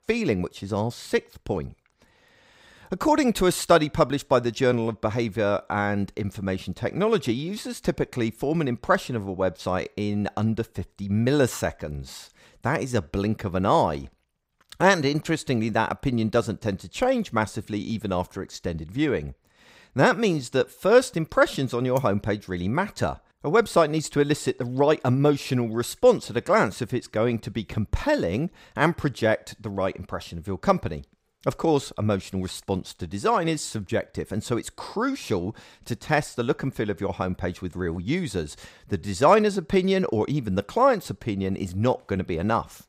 feeling, which is our sixth point. According to a study published by the Journal of Behavior and Information Technology, users typically form an impression of a website in under 50 milliseconds. That is a blink of an eye. And interestingly, that opinion doesn't tend to change massively even after extended viewing. That means that first impressions on your homepage really matter. A website needs to elicit the right emotional response at a glance if it's going to be compelling and project the right impression of your company. Of course, emotional response to design is subjective, and so it's crucial to test the look and feel of your homepage with real users. The designer's opinion or even the client's opinion is not going to be enough.